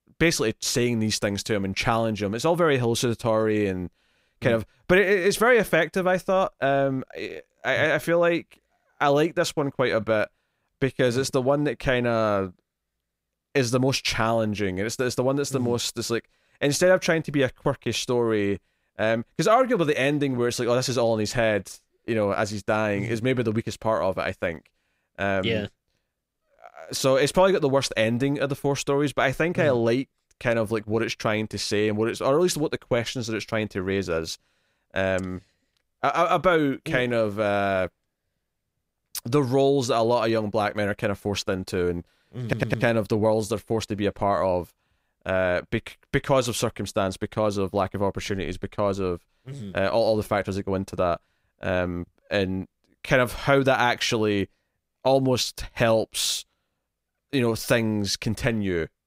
basically saying these things to him and challenge him. It's all very hallucinatory and kind yeah. of but it, it's very effective, I thought. Um I, I I feel like I like this one quite a bit because it's the one that kinda is the most challenging and it's the, it's the one that's the mm-hmm. most it's like instead of trying to be a quirky story um because arguably the ending where it's like oh this is all in his head you know as he's dying is maybe the weakest part of it i think um yeah so it's probably got the worst ending of the four stories but i think mm-hmm. i like kind of like what it's trying to say and what it's or at least what the questions that it's trying to raise us um about kind yeah. of uh the roles that a lot of young black men are kind of forced into and Mm. kind of the worlds they're forced to be a part of uh bec- because of circumstance, because of lack of opportunities, because of mm-hmm. uh, all, all the factors that go into that. Um and kind of how that actually almost helps you know things continue.